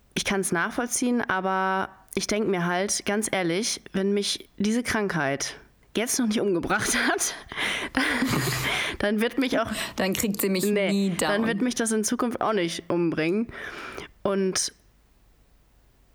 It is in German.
Ich kann es nachvollziehen, aber ich denke mir halt, ganz ehrlich, wenn mich diese Krankheit jetzt noch nicht umgebracht hat, dann, dann wird mich auch dann kriegt sie mich nee, nie down. dann wird mich das in Zukunft auch nicht umbringen und